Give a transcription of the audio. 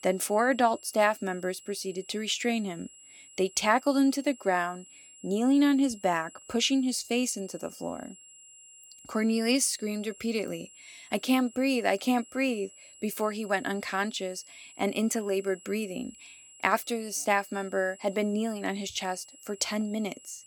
Then, four adult staff members proceeded to restrain him. They tackled him to the ground, kneeling on his back, pushing his face into the floor. Cornelius screamed repeatedly, I can't breathe, I can't breathe, before he went unconscious and into labored breathing, after the staff member had been kneeling on his chest for ten minutes.